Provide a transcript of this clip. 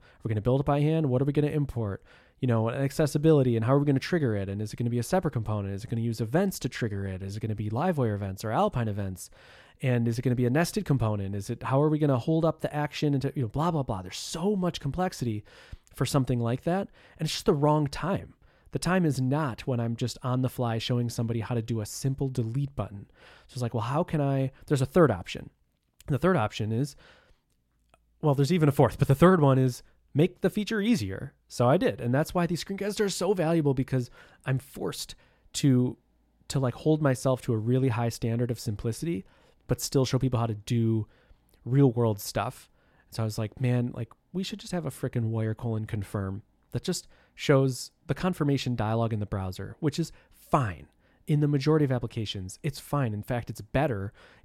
we're we going to build it by hand what are we going to import you know, accessibility and how are we gonna trigger it? And is it gonna be a separate component? Is it gonna use events to trigger it? Is it gonna be live wire events or alpine events? And is it gonna be a nested component? Is it how are we gonna hold up the action into you know blah blah blah. There's so much complexity for something like that. And it's just the wrong time. The time is not when I'm just on the fly showing somebody how to do a simple delete button. So it's like, well, how can I there's a third option. And the third option is Well, there's even a fourth, but the third one is Make the feature easier, so I did, and that's why these screencasts are so valuable because I'm forced to to like hold myself to a really high standard of simplicity, but still show people how to do real world stuff. So I was like, man, like we should just have a freaking wire colon confirm that just shows the confirmation dialog in the browser, which is fine in the majority of applications. It's fine. In fact, it's better